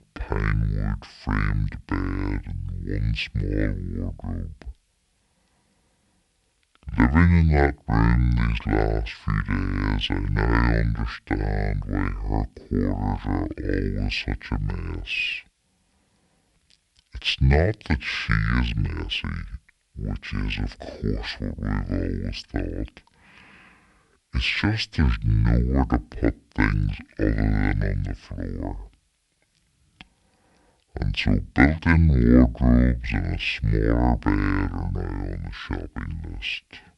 pine wood framed bed and one small wardrobe. Living in that room these last few days, I now understand why her quarters are always such a mess. It's not that she is messy, which is, of course, what we've always thought. It's just there's nowhere to put things other than on the floor. And so built-in wardrobes and a smaller bed are now on the shopping list.